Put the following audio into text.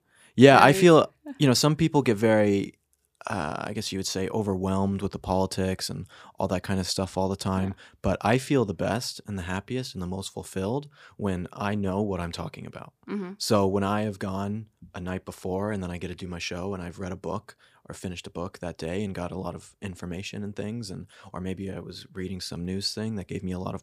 Yeah, you know, I you feel. Know, feel you know, some people get very, uh, I guess you would say, overwhelmed with the politics and all that kind of stuff all the time. Yeah. But I feel the best and the happiest and the most fulfilled when I know what I'm talking about. Mm-hmm. So when I have gone a night before and then I get to do my show and I've read a book. Or finished a book that day and got a lot of information and things, and or maybe I was reading some news thing that gave me a lot of